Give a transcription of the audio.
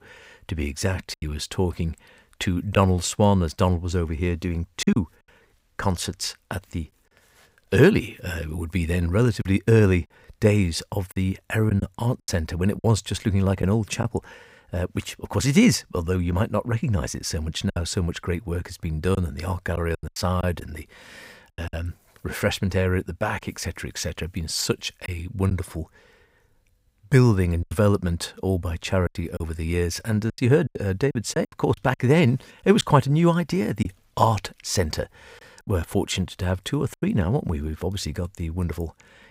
to be exact, he was talking to Donald Swan as Donald was over here doing two concerts at the Early, uh, it would be then relatively early days of the Erin Art Centre when it was just looking like an old chapel, uh, which of course it is, although you might not recognise it so much now. So much great work has been done, and the art gallery on the side, and the um, refreshment area at the back, etc. etc. have been such a wonderful building and development all by charity over the years. And as you heard uh, David say, of course, back then it was quite a new idea, the Art Centre. We're fortunate to have two or three now, aren't we? We've obviously got the wonderful